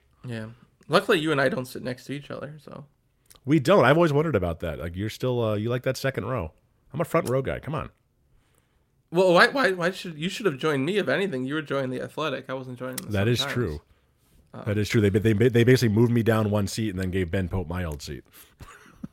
Yeah, luckily you and I don't sit next to each other, so we don't. I've always wondered about that. Like you're still uh, you like that second row. I'm a front row guy. Come on. Well, why why why should you should have joined me? If anything, you were joining the athletic. I wasn't joining. The that is cars. true. Uh-huh. That is true. They they they basically moved me down one seat and then gave Ben Pope my old seat.